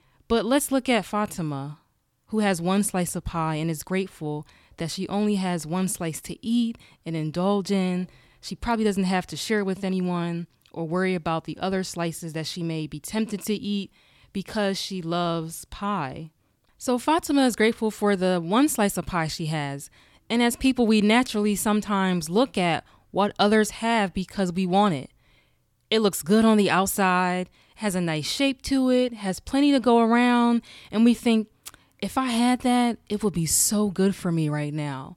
But let's look at Fatima who has one slice of pie and is grateful that she only has one slice to eat and indulge in. She probably doesn't have to share it with anyone or worry about the other slices that she may be tempted to eat because she loves pie. So Fatima is grateful for the one slice of pie she has. And as people we naturally sometimes look at what others have because we want it. It looks good on the outside has a nice shape to it has plenty to go around and we think if i had that it would be so good for me right now